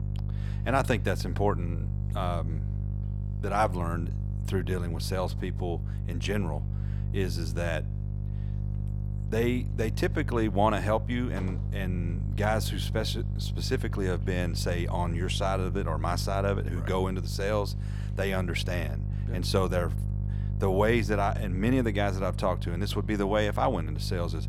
and I think that's important um, that I've learned through dealing with salespeople in general is is that they they typically want to help you, and and guys who speci- specifically have been say on your side of it or my side of it who right. go into the sales, they understand, yeah. and so they're. The ways that I and many of the guys that I've talked to, and this would be the way if I went into sales, is